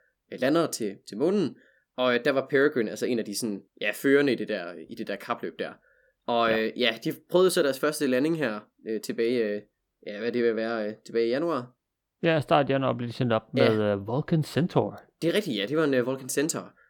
æ, landere til, til månen. Og øh, der var Peregrine altså en af de sådan, ja, førende i det, der, i det der kapløb der. Og ja. Øh, ja, de prøvede så deres første landing her øh, tilbage øh, ja, hvad det vil være, øh, tilbage i januar. Ja, start januar blev sendt op med ja. Vulcan Centaur. Det er rigtigt, ja. Det var en uh, Vulcan Centaur.